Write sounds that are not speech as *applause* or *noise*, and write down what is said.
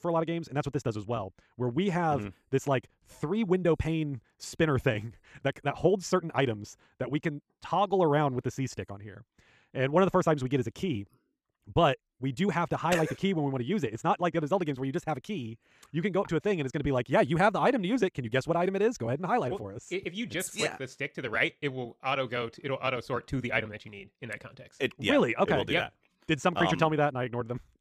for a lot of games and that's what this does as well, where we have mm-hmm. this like three window pane spinner thing that that holds certain items that we can toggle around with the c stick on here and one of the first items we get is a key but we do have to highlight *laughs* the key when we want to use it it's not like the other zelda games where you just have a key you can go up to a thing and it's going to be like yeah you have the item to use it can you guess what item it is go ahead and highlight well, it for us if you just it's, click yeah. the stick to the right it will auto go to it'll auto sort to the item that you need in that context it yeah, really okay it will do yep. that. Did some creature um, tell me that and I ignored them?